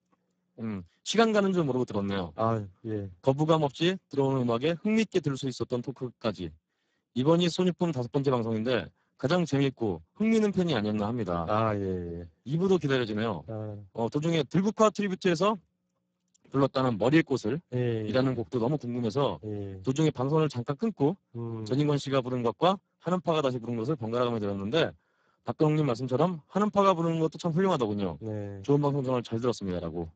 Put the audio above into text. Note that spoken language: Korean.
음, 시간 가는 줄 모르고 들었네요 아, 예. 거부감 없이 들어오는 음악에 흥미있게 들수 있었던 토크까지 이번이 소니쁨 다섯 번째 방송인데 가장 재미있고 흥미있는 편이 아니었나 합니다 아, 예, 예. 2부도 예. 기다려지네요 아. 어, 도중에 들국화 트리뷰트에서 불렀다는 머리의 꽃을 예, 예, 이라는 예. 곡도 너무 궁금해서 예. 도중에 방송을 잠깐 끊고 음. 전인권씨가 부른 것과 한은파가 다시 부른 것을 번갈아가며 들었는데 박근홍님 말씀처럼 하음파가 부르는 것도 참 훌륭하더군요. 네. 좋은 방송 정말 잘 들었습니다라고.